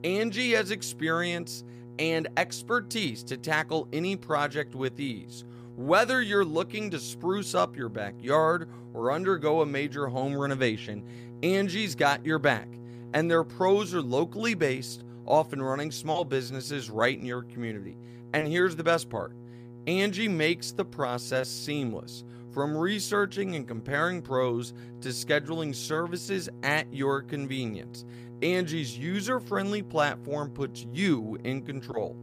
Angie has experience and expertise to tackle any project with ease. Whether you're looking to spruce up your backyard or undergo a major home renovation, Angie's got your back, and their pros are locally based, often running small businesses right in your community. And here's the best part Angie makes the process seamless from researching and comparing pros to scheduling services at your convenience. Angie's user friendly platform puts you in control.